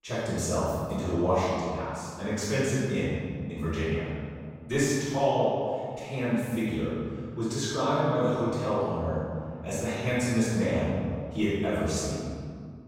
checked himself into the Washington House, an expensive inn in Virginia. This tall, tanned figure was described by the hotel owner as the handsomest man he had ever seen